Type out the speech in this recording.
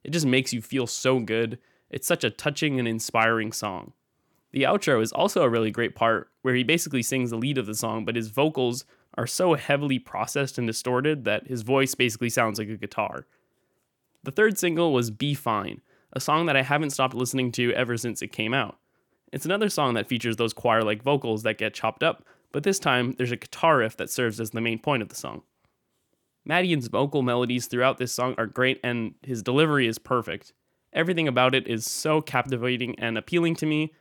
it just makes you feel so good. It's such a touching and inspiring song. The outro is also a really great part where he basically sings the lead of the song, but his vocals are so heavily processed and distorted that his voice basically sounds like a guitar. The third single was Be Fine, a song that I haven't stopped listening to ever since it came out. It's another song that features those choir-like vocals that get chopped up, but this time there's a guitar riff that serves as the main point of the song. Maddie and vocal melodies throughout this song are great and his delivery is perfect. Everything about it is so captivating and appealing to me,